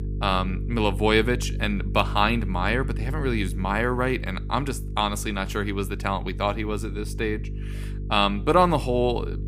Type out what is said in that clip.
Um, Milivojevic and behind Meyer, but they haven't really used Meyer right. And I'm just honestly not sure he was the talent we thought he was at this stage. Um, but on the whole,